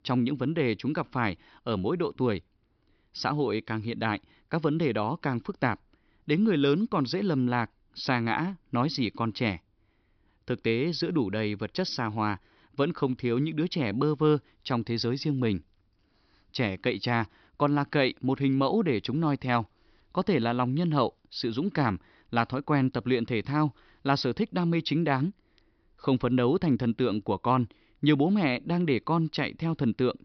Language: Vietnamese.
trong những vấn đề chúng gặp phải ở mỗi độ tuổi. Xã hội càng hiện đại, các vấn đề đó càng phức tạp, đến người lớn còn dễ lầm lạc, xa ngã, nói gì con trẻ. Thực tế giữa đủ đầy vật chất xa hoa vẫn không thiếu những đứa trẻ bơ vơ trong thế giới riêng mình. Trẻ cậy cha còn là cậy một hình mẫu để chúng noi theo, có thể là lòng nhân hậu, sự dũng cảm, là thói quen tập luyện thể thao, là sở thích đam mê chính đáng, không phấn đấu thành thần tượng của con, nhiều bố mẹ đang để con chạy theo thần tượng